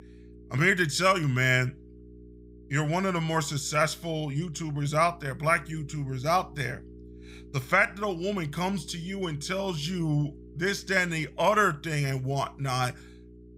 I'm here to tell you, man, you're one of the more successful YouTubers out there, black YouTubers out there. The fact that a woman comes to you and tells you this, then the other thing and whatnot.